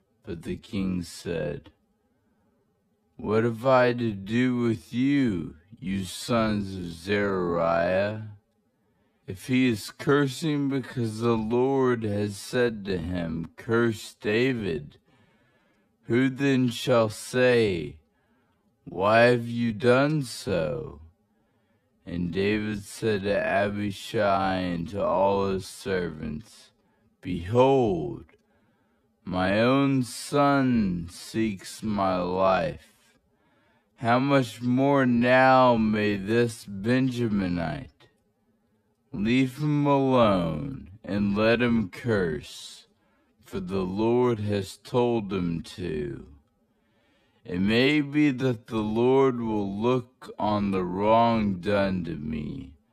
But the king said, "What have I to do with you, you sons of Zeruiah?" If he is cursing because the Lord has said to him curse David who then shall say why have you done so and David said to Abishai and to all his servants behold my own son seeks my life how much more now may this benjaminite leave him alone and let him curse for the Lord has told him to it may be that the Lord will look on the wrong done to me